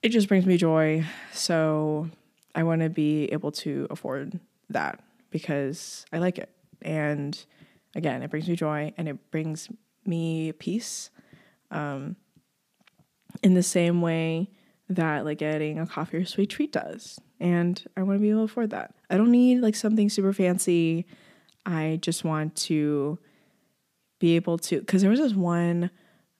It just brings me joy. So I want to be able to afford that because I like it. And again, it brings me joy and it brings me peace um, in the same way that like getting a coffee or sweet treat does. And I want to be able to afford that. I don't need like something super fancy. I just want to be able to, cause there was this one,